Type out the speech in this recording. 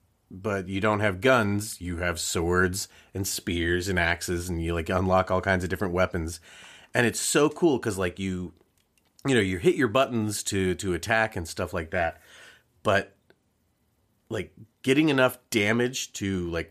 but you don't have guns you have swords and spears and axes and you like unlock all kinds of different weapons and it's so cool cuz like you you know you hit your buttons to to attack and stuff like that but like getting enough damage to